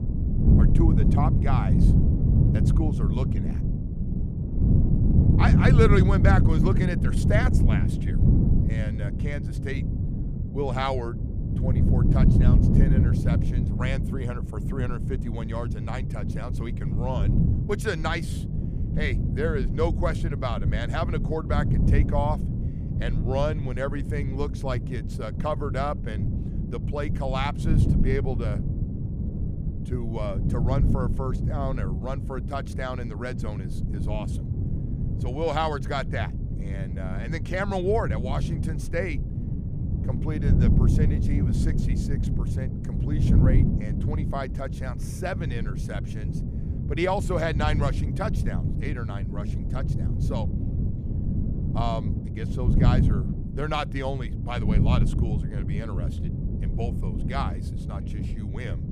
are two of the top guys that schools are looking at i, I literally went back and was looking at their stats last year and uh, kansas state will howard 24 touchdowns 10 interceptions ran 300 for 351 yards and nine touchdowns so he can run which is a nice hey there is no question about it man having a quarterback can take off and run when everything looks like it's uh, covered up, and the play collapses to be able to to uh, to run for a first down or run for a touchdown in the red zone is is awesome. So Will Howard's got that, and uh, and then Cameron Ward at Washington State completed the percentage he was 66 percent completion rate and 25 touchdowns, seven interceptions, but he also had nine rushing touchdowns, eight or nine rushing touchdowns. So. Um, i guess those guys are they're not the only by the way a lot of schools are going to be interested in both those guys it's not just wim